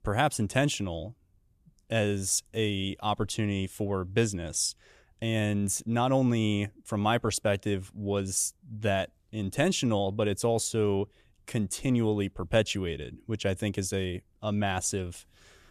perhaps intentional as a opportunity for business. And not only from my perspective was that intentional, but it's also continually perpetuated, which I think is a, a massive